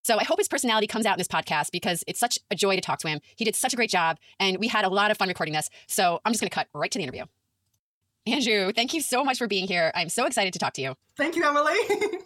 So, I hope his personality comes out in this podcast because it's such a joy to talk to him. He did such a great job, and we had a lot of fun recording this. So, I'm just going to cut right to the interview. Andrew, thank you so much for being here. I am so excited to talk to you. Thank you, Emily.